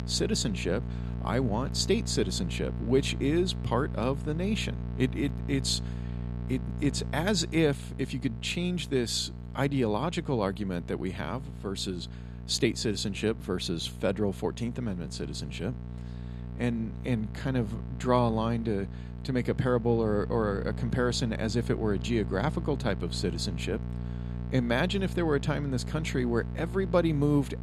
citizenship i want state citizenship which is part of the nation it, it, it's, it, it's as if if you could change this ideological argument that we have versus state citizenship versus federal 14th amendment citizenship and And kind of draw a line to to make a parable or or a comparison as if it were a geographical type of citizenship. Imagine if there were a time in this country where everybody moved